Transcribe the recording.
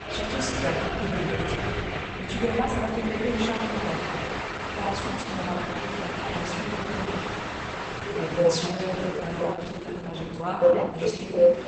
surtout si tu as beaucoup d'objectifs. Mais tu verras, ça va te libérer une charge mentale, car ensuite tu n'auras plus finalement qu'à suivre ton plan. Bon, bien sûr, il faudra vérifier ta trajectoire, ajuster,